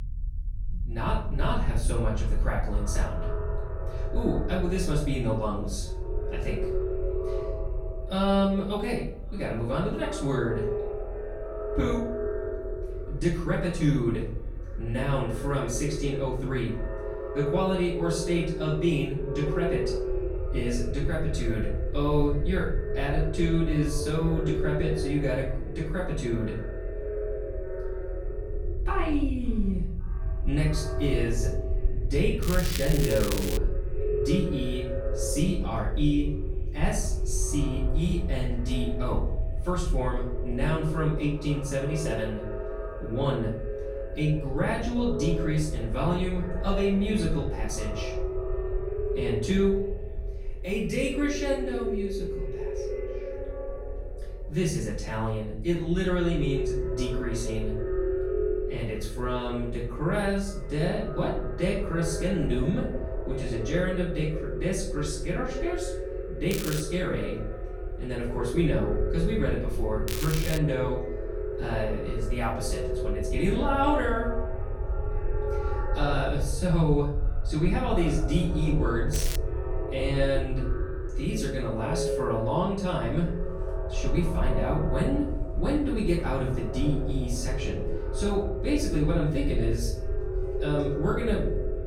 not not have so much of the crackling sound. Ooh, I, well, this must be in the lungs, I think. Um, okay. We gotta move on to the next word. Poop. Decrepitude. Noun from 1603. The quality or state of being decrepit is decrepitude. Oh, your attitude is so decrepit, so you got a dec- decrepitude. Bye! Next is decrescendo. D E C R E S C E N D O first form noun from 1877 1 a gradual decrease in volume of a musical passage and 2 a decrescendo musical passage this is italian it literally means decreasing and it's from decresc de what decrescendo which is a gerund of de- cr- des crescere, and then of course we know because we read it before crescendo uh, is the opposite. It's when it's getting louder. Uh, so, so we have all these de words, and these are going to last for a long time. Should we find out when? When do we get out of the de section? So basically, what I'm thinking is um, we're going to.